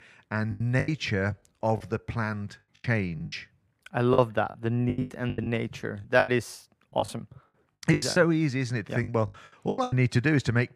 and nature of the planned change. I love that. The need and the nature. That is awesome. It's exactly. so easy, isn't it? To yeah. think, well, all I need to do is to make